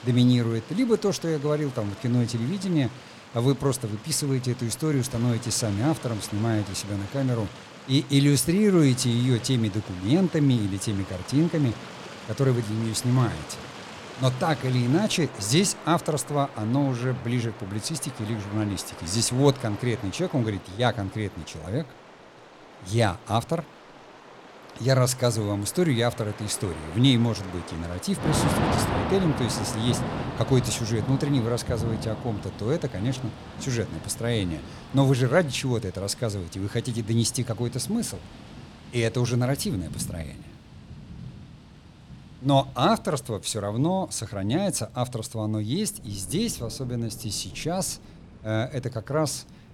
доминирует. Либо то, что я говорил там в вот кино и телевидении, вы просто выписываете эту историю, становитесь сами автором, снимаете себя на камеру и иллюстрируете ее теми документами или теми картинками, которые вы для нее снимаете. Но так или иначе, здесь авторство, оно уже ближе к публицистике или к журналистике. Здесь вот конкретный человек, он говорит, я конкретный человек, я автор, я рассказываю вам историю, я автор этой истории. В ней может быть и нарратив присутствовать, и сторителлинг. То есть, если есть какой-то сюжет внутренний, вы рассказываете о ком-то, то это, конечно, сюжетное построение. Но вы же ради чего-то это рассказываете, вы хотите донести какой-то смысл. И это уже нарративное построение. Но авторство все равно сохраняется, авторство оно есть, и здесь, в особенности сейчас, это как раз